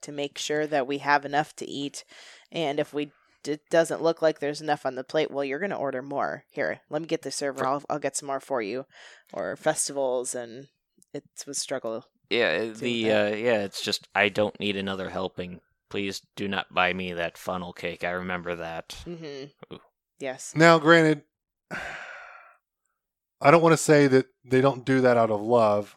to make sure that we have enough to eat and if we it d- doesn't look like there's enough on the plate, well you're going to order more. Here, let me get the server. I'll, I'll get some more for you. Or festivals and it was struggle. Yeah, the uh, yeah, it's just I don't need another helping. Please do not buy me that funnel cake. I remember that. Mhm. Yes. Now granted I don't want to say that they don't do that out of love.